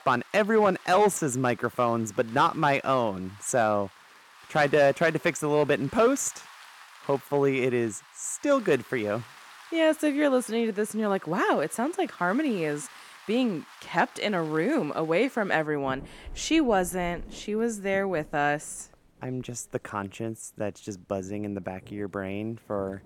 on everyone else's microphones, but not my own. So, tried to tried to fix a little bit in post. Hopefully, it is still good for you. Yeah, so if you're listening to this and you're like, wow, it sounds like Harmony is being kept in a room away from everyone, she wasn't. She was there with us. I'm just the conscience that's just buzzing in the back of your brain for